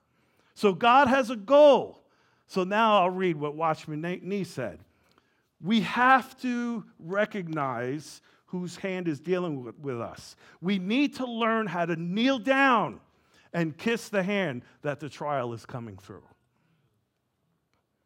So God has a goal. So now I'll read what Watchman Nee said. We have to recognize whose hand is dealing with us. We need to learn how to kneel down and kiss the hand that the trial is coming through.